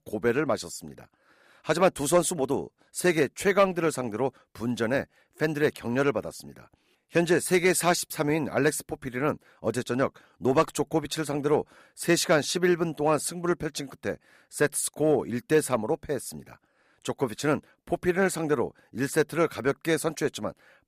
고배를 마셨습니다. 하지만 두 선수 모두 세계 최강들을 상대로 분전해 팬들의 격려를 받았습니다. 현재 세계 43위인 알렉스 포피린는 어제저녁 노박 조코비치를 상대로 3시간 11분 동안 승부를 펼친 끝에 세트 스코어 1대3으로 패했습니다. 조코비치는 포피린을 상대로 1세트를 가볍게 선취했지만